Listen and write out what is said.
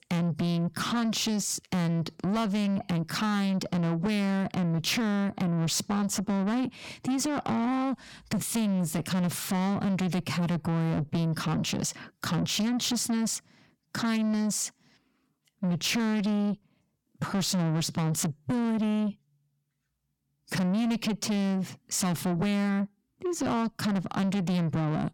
and being conscious and loving and kind and aware and mature and responsible, right? These are all the things that kind of fall under the category of being conscious. Conscientiousness, kindness, maturity, personal responsibility, communicative, self aware. These are all kind of under the umbrella